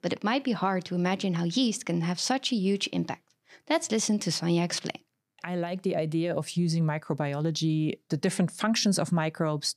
but it might be hard to imagine how yeast can have such a huge impact. Let's listen to Sonja explain. I like the idea of using microbiology, the different functions of microbes,